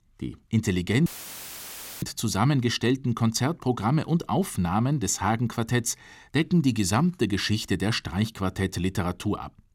Die intelligent zusammengestellten Konzertprogramme und Aufnahmen des Hagen Quartetts decken die gesamte Geschichte der Streichquartett Literatur ab.